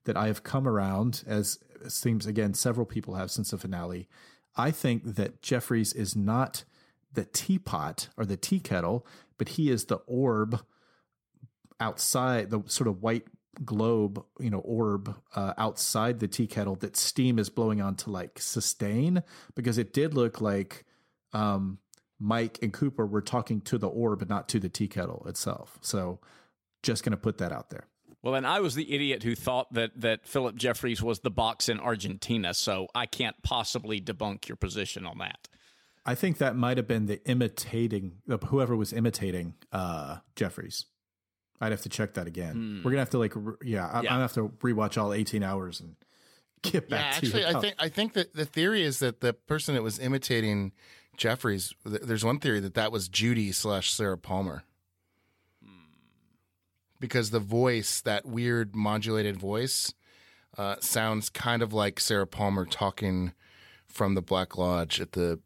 that I have come around. As it seems again, several people have since the finale. I think that Jeffries is not the teapot or the tea kettle, but he is the orb outside the sort of white globe, you know, orb, uh, outside the tea kettle that steam is blowing on to like sustain because it did look like, um, Mike and Cooper were talking to the orb and not to the tea kettle itself. So just going to put that out there. Well, and I was the idiot who thought that, that Philip Jeffries was the box in Argentina. So I can't possibly debunk your position on that. I think that might've been the imitating uh, whoever was imitating, uh, Jeffries. I'd have to check that again. Mm. We're gonna have to like, re- yeah, yeah, I'm gonna have to rewatch all 18 hours and get back yeah, to. Actually, it. I think I think that the theory is that the person that was imitating Jeffries, there's one theory that that was Judy slash Sarah Palmer, mm. because the voice, that weird modulated voice, uh, sounds kind of like Sarah Palmer talking from the Black Lodge at the